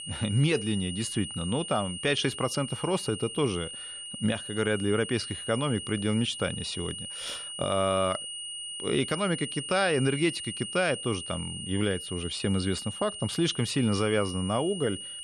⁇ Медленнее, действительно. Ну, там 5-6% роста ⁇ это тоже, мягко говоря, для европейских экономик предел мечтания сегодня. Экономика Китая, энергетика Китая тоже там является уже всем известным фактом. Слишком сильно завязана на уголь,